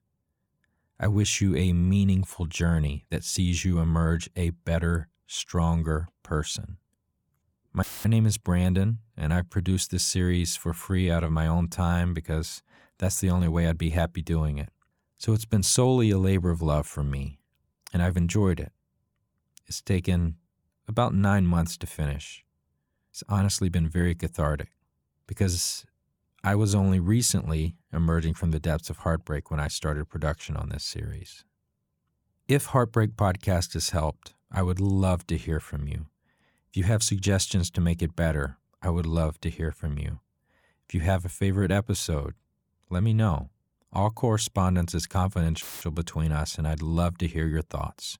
I wish you a meaningful journey that sees you emerge a better, stronger person. My name is Brandon and I produced this series for free out of my own time because that's the only way I'd be happy doing it. So it's been solely a labor of love for me and I've enjoyed it. It's taken about 9 months to finish. It's honestly been very cathartic because I was only recently emerging from the depths of heartbreak when I started production on this series. If Heartbreak Podcast has helped, I would love to hear from you. If you have suggestions to make it better, I would love to hear from you. If you have a favorite episode, let me know. All correspondence is confidential between us, and I'd love to hear your thoughts.